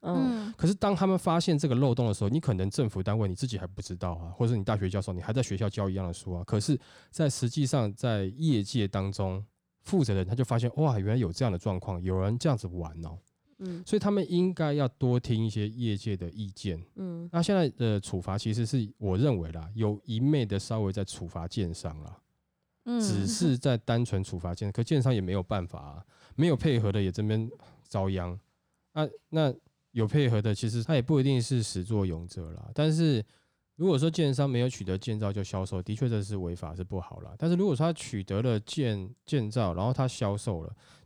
。可是当他们发现这个漏洞的时候，你可能政府单位你自己还不知道啊，或者是你大学教授你还在学校教一样的书啊。可是，在实际上在业界当中，负责人他就发现，哇，原来有这样的状况，有人这样子玩哦。嗯。所以他们应该要多听一些业界的意见。嗯。那现在的处罚其实是我认为啦，有一昧的稍微在处罚鉴商了，嗯，只是在单纯处罚商，可鉴商也没有办法、啊，没有配合的也这边。遭殃，啊，那有配合的，其实他也不一定是始作俑者啦。但是如果说建商没有取得建造就销售，的确这是违法，是不好啦。但是如果说他取得了建建造，然后他销售